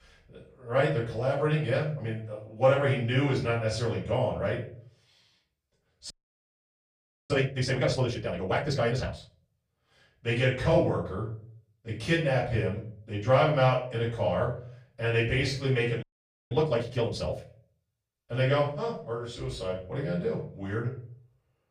right? They're collaborating, yeah? I mean, whatever he knew is not necessarily gone, right? So they, they say, we got to slow this shit down. They go whack this guy in his house. They get a coworker, they kidnap him. They drive him out in a car and they basically make it look like he killed himself. And they go, huh, murder, suicide. What are you going to do? Weird.